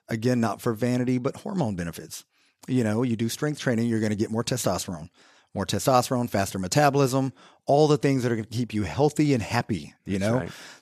again not for vanity but hormone benefits you know you do strength training you're going to get more testosterone more testosterone faster metabolism all the things that are going to keep you healthy and happy you that's know right.